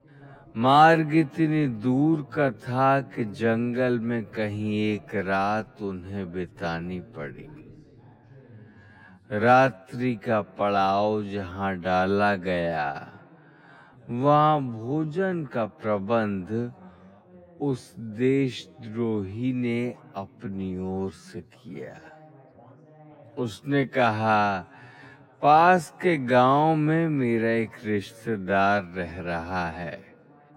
मार्ग इतनी दूर का था कि जंगल में कहीं एक रात उन्हें बितानी पड़ी रात्रि का पड़ाव जहां डाला गया वहां भोजन का प्रबंध उस देशद्रोही ने अपनी ओर से किया उसने कहा पास के गांव में मेरा एक रिश्तेदार रह रहा है